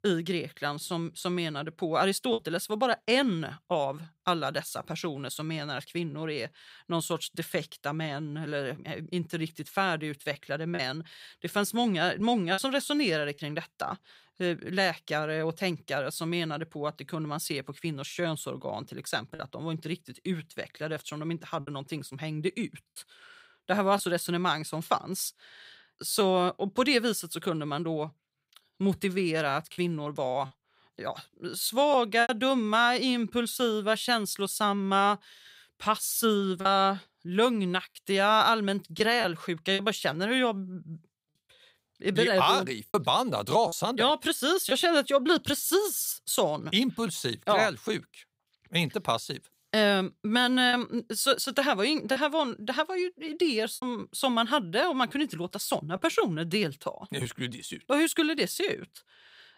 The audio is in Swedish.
i Grekland som, som menade på Aristoteles var bara en av alla dessa personer som menar att kvinnor är någon sorts defekta män eller inte riktigt färdigutvecklade män. Det fanns många, många som resonerade kring detta. Läkare och tänkare som menade på att det kunde man se på kvinnors könsorgan till exempel att de var inte riktigt utvecklade eftersom de inte hade någonting som hängde ut. Det här var alltså resonemang som fanns. Så, och på det viset så kunde man då motivera att kvinnor var ja, svaga, dumma, impulsiva, känslosamma, passiva, lugnaktiga, allmänt grälsjuka. Jag bara känner hur jag... Blir arg, förbannad, rasande. Ja, precis. Jag känner att jag blir precis sån. Impulsiv, grälsjuk, ja. inte passiv. Men, så, så det här var ju, det här var, det här var ju idéer som, som man hade och man kunde inte låta sådana personer delta. Ja, hur, skulle det se ut? hur skulle det se ut?